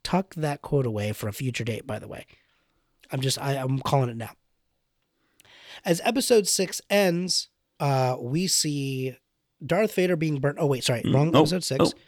Tuck that quote away for a future date, by the way. I'm just I, I'm calling it now. as episode six ends, uh, we see Darth Vader being burnt. oh wait, sorry mm. wrong oh, episode six. Oh,